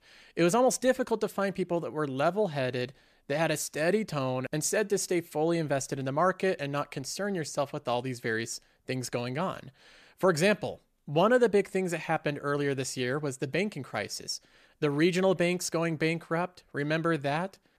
It was almost difficult to find people that were level headed, that had a steady tone, and said to stay fully invested in the market and not concern yourself with all these various things going on. For example, one of the big things that happened earlier this year was the banking crisis. The regional banks going bankrupt. Remember that?